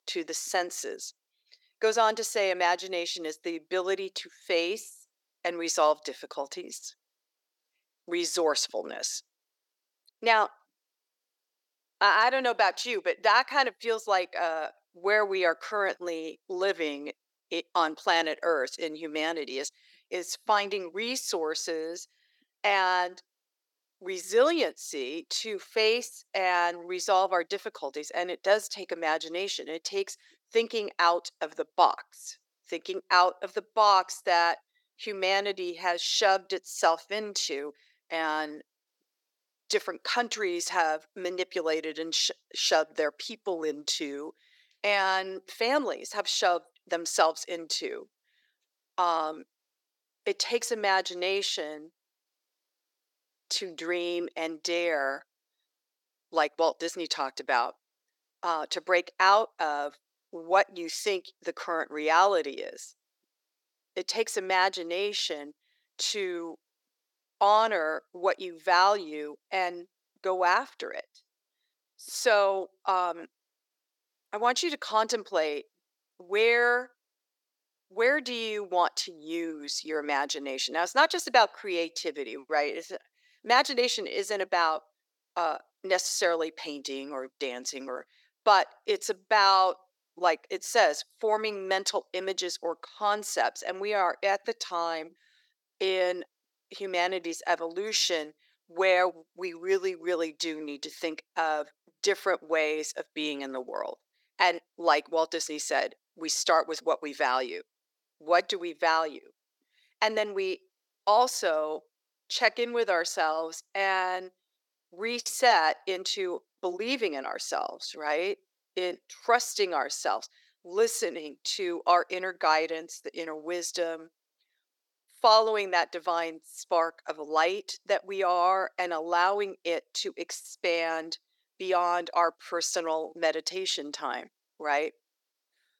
to the senses. Goes on to say, imagination is the ability to face and resolve difficulties. Resourcefulness. Now, I don't know about you, but that kind of feels like uh, where we are currently living. On planet Earth, in humanity, is, is finding resources and resiliency to face and resolve our difficulties. And it does take imagination. It takes thinking out of the box, thinking out of the box that humanity has shoved itself into, and different countries have manipulated and sh- shoved their people into, and families have shoved themselves into. Um, it takes imagination to dream and dare, like Walt Disney talked about, uh, to break out of what you think the current reality is. It takes imagination to honor what you value and go after it. So um, I want you to contemplate. Where, where, do you want to use your imagination? Now, it's not just about creativity, right? It's, imagination isn't about uh, necessarily painting or dancing, or but it's about like it says, forming mental images or concepts. And we are at the time in humanity's evolution where we really, really do need to think of different ways of being in the world. And like Walt Disney said. We start with what we value. What do we value? And then we also check in with ourselves and reset into believing in ourselves, right? In trusting ourselves, listening to our inner guidance, the inner wisdom, following that divine spark of light that we are and allowing it to expand beyond our personal meditation time, right?